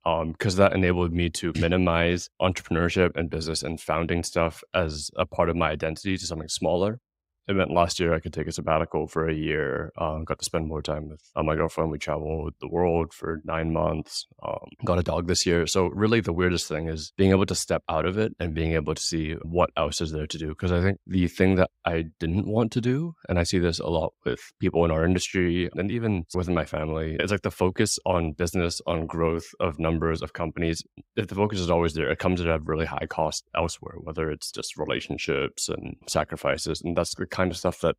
because um, that enabled me to minimize entrepreneurship and business and founding stuff as a part of my identity to something smaller. It meant last year I could take a sabbatical for a year. Um, got to spend more time with my girlfriend. We traveled the world for nine months. Um, got a dog this year. So really, the weirdest thing is being able to step out of it and being able to see what else is there to do. Because I think the thing that I didn't want to do, and I see this a lot with people in our industry and even within my family, is like the focus on business, on growth of numbers of companies. If the focus is always there, it comes at a really high cost elsewhere. Whether it's just relationships and sacrifices, and that's kind of stuff that